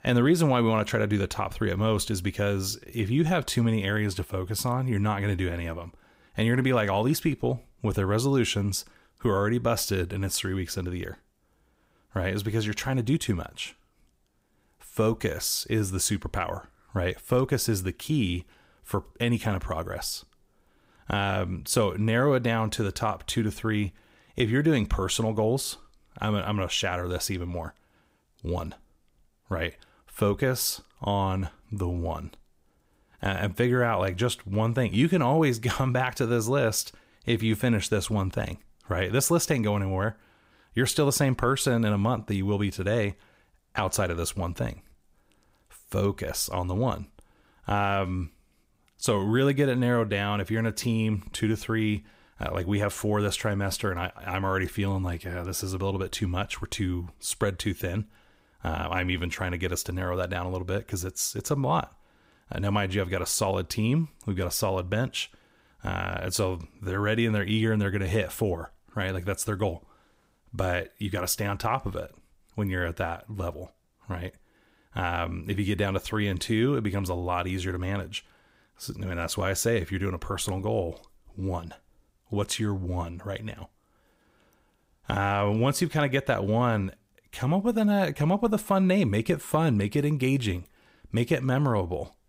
And the reason why we want to try to do the top three at most is because if you have too many areas to focus on, you're not going to do any of them. And you're going to be like all these people with their resolutions who are already busted and it's three weeks into the year. Right, is because you're trying to do too much. Focus is the superpower, right? Focus is the key for any kind of progress. Um, So, narrow it down to the top two to three. If you're doing personal goals, I'm, a, I'm gonna shatter this even more. One, right? Focus on the one uh, and figure out like just one thing. You can always come back to this list if you finish this one thing, right? This list ain't going anywhere you're still the same person in a month that you will be today outside of this one thing focus on the one um so really get it narrowed down if you're in a team two to three uh, like we have four this trimester and i am already feeling like uh, this is a little bit too much we're too spread too thin uh, I'm even trying to get us to narrow that down a little bit because it's it's a lot uh, now, mind you I've got a solid team we've got a solid bench uh and so they're ready and they're eager and they're gonna hit four right like that's their goal but you've gotta stay on top of it when you're at that level, right? Um, if you get down to three and two, it becomes a lot easier to manage so, I mean, that's why I say if you're doing a personal goal, one what's your one right now uh, once you kind of get that one, come up with an, uh, come up with a fun name, make it fun, make it engaging, make it memorable,